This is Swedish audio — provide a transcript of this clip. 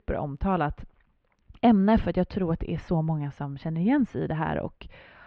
ämne för att jag tror att det är så många som känner igen sig i det här och